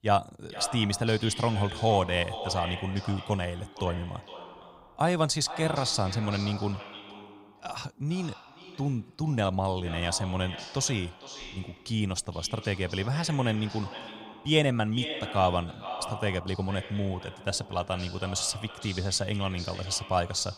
Ja Steamista löytyy Stronghold HD, että saa niin kuin nykykoneille toimimaan. Aivan siis kerrassaan semmoinen niin, kuin, ah, niin tun- tunnelmallinen ja semmoinen tosi niin kuin kiinnostava strategiapeli. Vähän semmoinen niin kuin pienemmän mittakaavan strategiapeli kuin monet muut, että tässä pelataan niin tämmöisessä fiktiivisessä englanninkaltaisessa paikassa